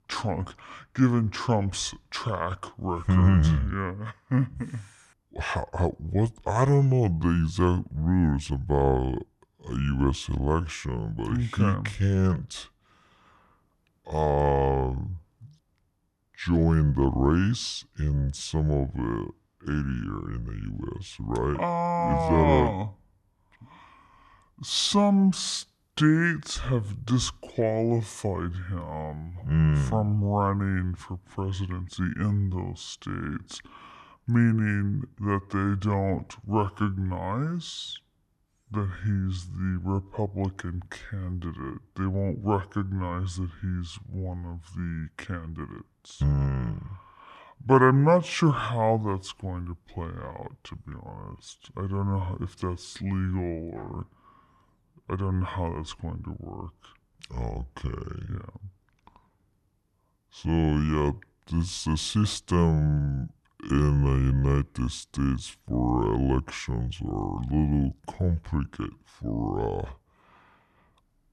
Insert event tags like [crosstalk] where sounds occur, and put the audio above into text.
trunk given Trump's track record. [laughs] yeah, [laughs] how, how, what I don't know the exact rules about a U.S. election, but okay. he can't uh, join the race in some of the area in the U.S. Right? Uh, Is that a- some states have disqualified him mm. from running for presidency in those states, meaning that they don't recognize. That he's the Republican candidate, they won't recognize that he's one of the candidates. Mm. But I'm not sure how that's going to play out. To be honest, I don't know if that's legal, or I don't know how that's going to work. Okay. Yeah. So yeah, this the system in the United States for elections are a little complicated for a uh,